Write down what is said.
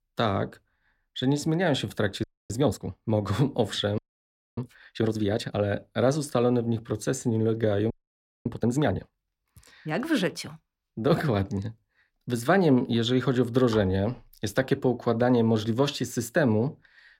tak, że nie zmieniają się w trakcie związku. Mogą owszem się rozwijać, ale raz ustalone w nich procesy nie legają potem zmianie. Jak w życiu? Dokładnie. Wyzwaniem, jeżeli chodzi o wdrożenie, jest takie poukładanie możliwości systemu,